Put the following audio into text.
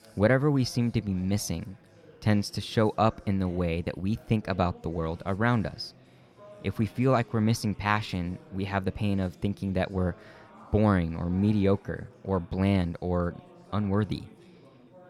Whatever we seem to be missing tends to show up in the way that we think about the world around us. If we feel like we're missing passion, we have the pain of thinking that we're boring or mediocre or bland or unworthy.